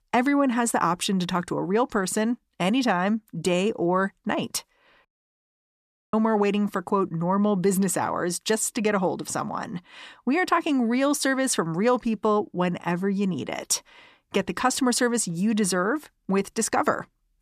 everyone has the option to talk to a real person anytime, day or night. no more waiting for quote normal business hours just to get a hold of someone. We are talking real service from real people whenever you need it. Get the customer service you deserve with Discover.